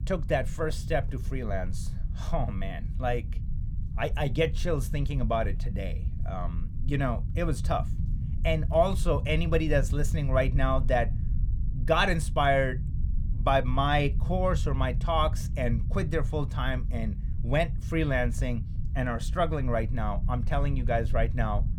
took that first step to freelance oh man like I, I get chills thinking about it today um you know it was tough and also anybody that's listening right now that got inspired by my course or my talks and quit their full-time and went freelancing and are struggling right now i'm telling you guys right now